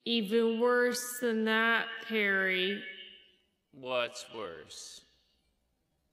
Even worse than that, Perry. What's worse?